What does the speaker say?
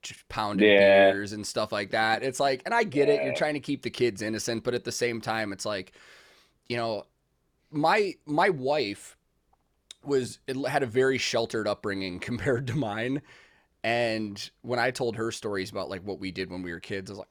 pounding yeah. beers and stuff like that. It's like, and I get yeah. it, you're trying to keep the kids innocent, but at the same time, it's like, you know, my my wife was had a very sheltered upbringing compared to mine and when i told her stories about like what we did when we were kids i was